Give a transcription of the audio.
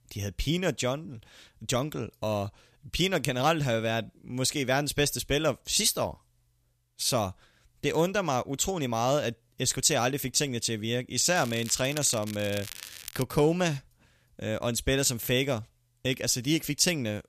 de havde Pina Jungle, og Pina generelt har jo været måske verdens bedste spiller sidste år. Så det undrer mig utrolig meget, at SKT aldrig fik tingene til at virke, især med en træner som øh, Kokoma øh, og en spiller som Faker. Ikke? Altså, de ikke fik tingene